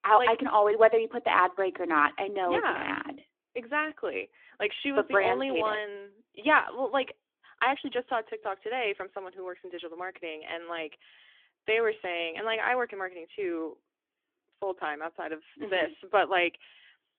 I, I can always, whether you put the ad break or not, I know yeah, it's an ad. Exactly. Like she was but the only hate one. It. Yeah. Well, like, I actually just saw a TikTok today from someone who works in digital marketing. And like, they were saying, and like, I work in marketing too, full time outside of this, Mm -hmm. but like,